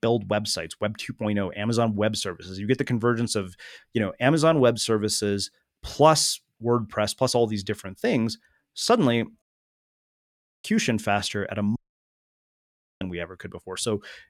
websites web 2.0 Amazon web services you get the convergence of you know Amazon web services plus WordPress plus all these different things suddenly execution faster at a than we ever could before so